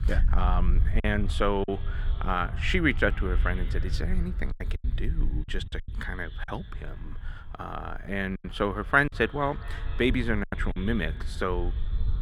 and so uh, she reached out to her friend and said, "Is there anything I can do just to kind of help him?" Uh, and so her friend said, "Well, babies are natural mimics, so